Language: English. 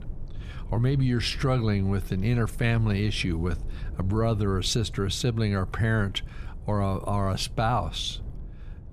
Or maybe you're struggling with an inner family issue with a brother or a sister, a sibling or a parent or a or a spouse.